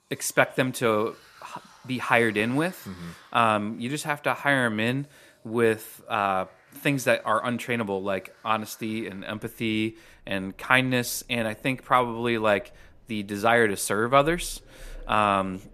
expect them to be hired in with. Mm-hmm. Um, you just have to hire them in with. Uh, Things that are untrainable like honesty and empathy and kindness and I think probably like the desire to serve others. Um,